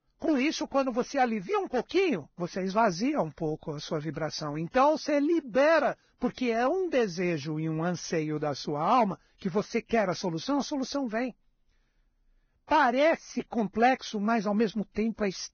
com isso, quando você alivia um pouquinho, você esvazia um pouco a sua vibração. Então, você libera, porque é um desejo e um anseio da sua alma que você quer a solução, a solução vem. Parece complexo, mas ao mesmo tempo é